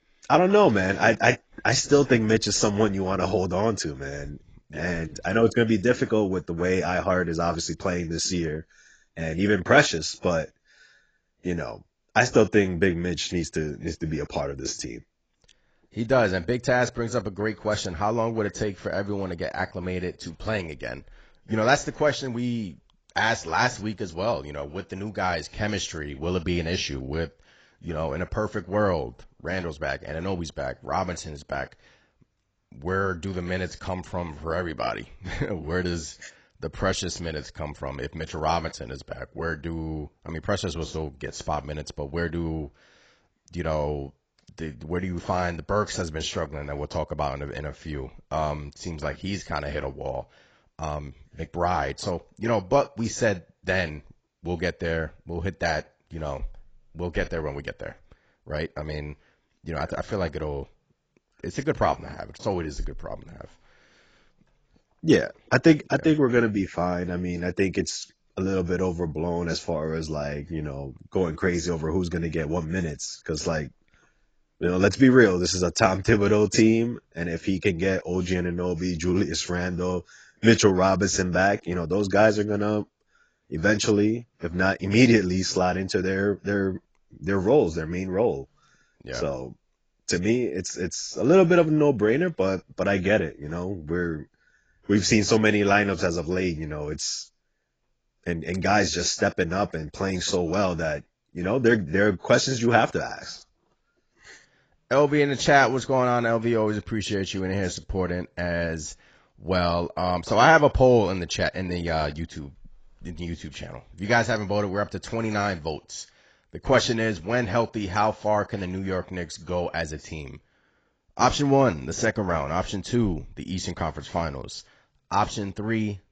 i don't know man i i, I still think mitch is someone you want to hold on to man yeah. and i know it's going to be difficult with the way iheart is obviously playing this year and even precious but you know i still think big mitch needs to needs to be a part of this team he does. And Big Taz brings up a great question. How long would it take for everyone to get acclimated to playing again? You know, that's the question we asked last week as well. You know, with the new guys' chemistry, will it be an issue? With, you know, in a perfect world, Randall's back, and anobi's back, Robinson is back. Where do the minutes come from for everybody? where does the precious minutes come from if Mitchell Robinson is back? Where do I mean precious will still get spot minutes, but where do, you know, the, where do you find the Burks has been struggling that we'll talk about in a, in a few? Um, seems like he's kind of hit a wall. Um, McBride. So, you know, but we said then we'll get there. We'll hit that, you know, we'll get there when we get there. Right. I mean, you know, I, I feel like it'll, it's a good problem to have. It's always a good problem to have. Yeah. I think, yeah. I think we're going to be fine. I mean, I think it's a little bit overblown as far as like, you know, going crazy over who's going to get what minutes because like, you know, let's be real. This is a Tom Thibodeau team, and if he can get O.G. and Obi, Julius Randle, Mitchell Robinson back, you know those guys are gonna eventually, if not immediately, slot into their their their roles, their main role. Yeah. So, to me, it's it's a little bit of a no brainer. But but I get it. You know, we're we've seen so many lineups as of late. You know, it's and and guys just stepping up and playing so well that you know there there are questions you have to ask. Lv in the chat, what's going on? Lv, always appreciate you in here supporting as well. Um, so I have a poll in the chat in the uh, YouTube, in the YouTube channel. If you guys haven't voted, we're up to twenty nine votes. The question is: When healthy, how far can the New York Knicks go as a team? Option one: the second round. Option two: the Eastern Conference Finals. Option three: